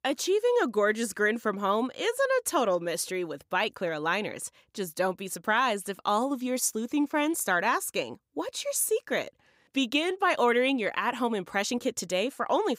achieving a gorgeous grin from home isn't a total mystery with bite clear aligners just don't be surprised if all of your sleuthing friends start asking what's your secret Begin by ordering your at-home impression kit today for only